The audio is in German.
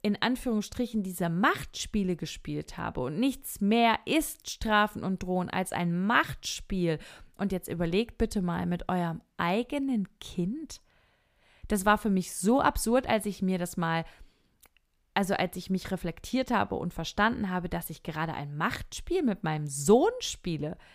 in Anführungsstrichen dieser Machtspiele gespielt habe und nichts mehr ist, Strafen und Drohen als ein Machtspiel. Und jetzt überlegt bitte mal mit eurem eigenen Kind. Das war für mich so absurd, als ich mir das mal, also als ich mich reflektiert habe und verstanden habe, dass ich gerade ein Machtspiel mit meinem Sohn spiele,